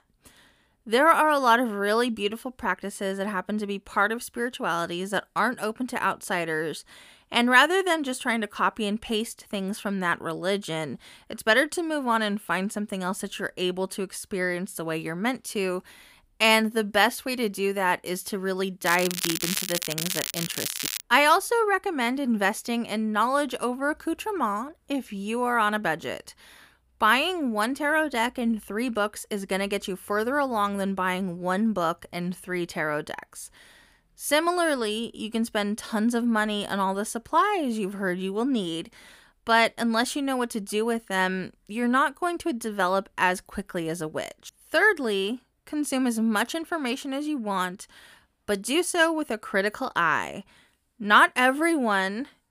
There are a lot of really beautiful practices that happen to be part of spiritualities that aren't open to outsiders. And rather than just trying to copy and paste things from that religion, it's better to move on and find something else that you're able to experience the way you're meant to. And the best way to do that is to really dive deep into the things that interest you. I also recommend investing in knowledge over accoutrement if you are on a budget. Buying one tarot deck and three books is going to get you further along than buying one book and three tarot decks. Similarly, you can spend tons of money on all the supplies you've heard you will need, but unless you know what to do with them, you're not going to develop as quickly as a witch. Thirdly, consume as much information as you want, but do so with a critical eye. Not everyone